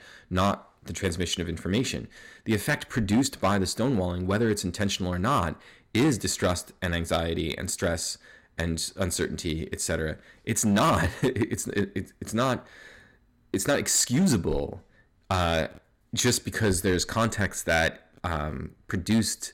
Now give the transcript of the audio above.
not the transmission of information. The effect produced by the stonewalling, whether it's intentional or not, is distrust and anxiety and stress and uncertainty, etc. It's not it's, it, it's not it's not excusable uh, just because there's context that um, produced,